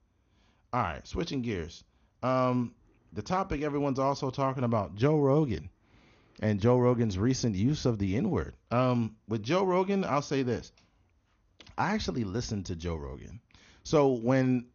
all right switching gears um, the topic everyone's also talking about joe rogan and joe rogan's recent use of the n-word um, with joe rogan i'll say this i actually listened to joe rogan so when